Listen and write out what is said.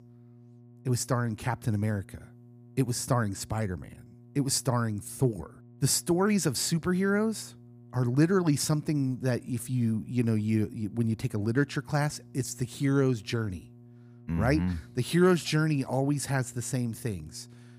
It was starring Captain America. It was starring Spider-Man. It was starring Thor. The stories of superheroes are literally something that if you, you know, you, you when you take a literature class, it's the hero's journey. Mm-hmm. Right? The hero's journey always has the same things.